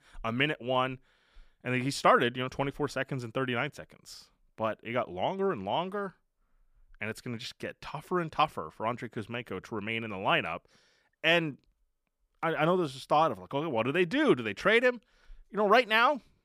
a minute one. And then he started, you know, 24 seconds and 39 seconds. But it got longer and longer, and it's going to just get tougher and tougher for Andre Kuzmenko to remain in the lineup. And I, I know there's a thought of like, okay, what do they do? Do they trade him? You know, right now,